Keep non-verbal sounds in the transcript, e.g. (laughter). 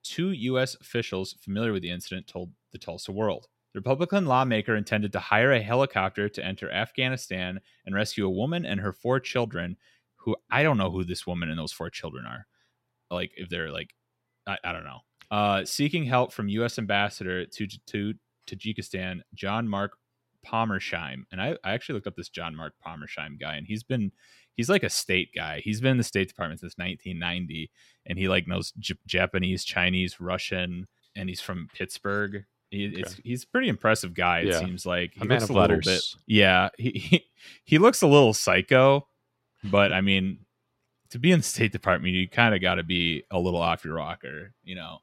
Two US officials familiar with the incident told the Tulsa World. The Republican lawmaker intended to hire a helicopter to enter Afghanistan and rescue a woman and her four children, who I don't know who this woman and those four children are. Like if they're like I, I don't know. Uh seeking help from U.S. ambassador to, to Tajikistan, John Mark Palmersheim. And I I actually looked up this John Mark Palmersheim guy, and he's been He's like a state guy. He's been in the State Department since 1990, and he like knows J- Japanese, Chinese, Russian, and he's from Pittsburgh. He's okay. he's a pretty impressive guy. It yeah. seems like he a looks man looks of letters. letters. Yeah, he, he he looks a little psycho, but (laughs) I mean, to be in the State Department, you kind of got to be a little off your rocker. You know,